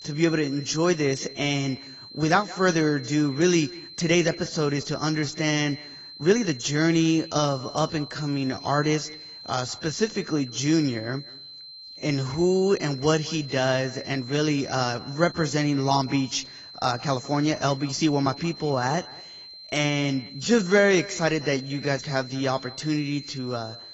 to be able to enjoy this and. Without further ado, really, today's episode is to understand really the journey of up and coming artists, uh, specifically junior and who and what he does, and really uh, representing Long Beach, uh, California, LBC, where my people at. And just very excited that you guys have the opportunity to uh,